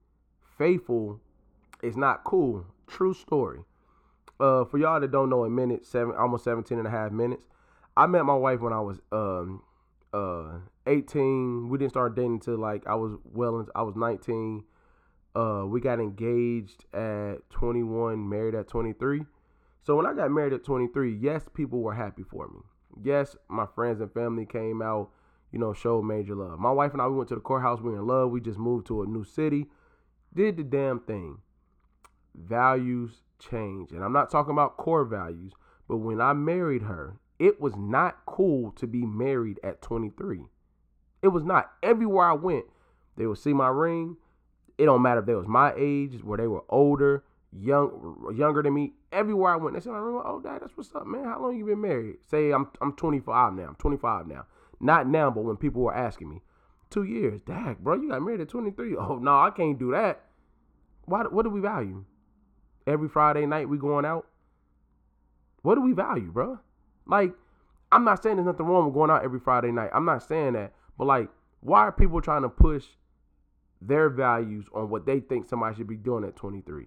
faithful is not cool true story uh for y'all that don't know a minute seven almost 17 and a half minutes i met my wife when i was um uh 18 we didn't start dating until like I was well into, I was 19 uh we got engaged at 21 married at 23 so when I got married at 23 yes people were happy for me yes my friends and family came out you know showed major love my wife and I we went to the courthouse we were in love we just moved to a new city did the damn thing values change and I'm not talking about core values but when I married her it was not cool to be married at 23 it was not everywhere i went they would see my ring it don't matter if they was my age where they were older young, younger than me everywhere i went they said oh dad that's what's up man how long you been married say i'm I'm 25 now i'm 25 now not now but when people were asking me two years dad bro you got married at 23 oh no i can't do that Why, what do we value every friday night we going out what do we value bro like i'm not saying there's nothing wrong with going out every friday night i'm not saying that but like why are people trying to push their values on what they think somebody should be doing at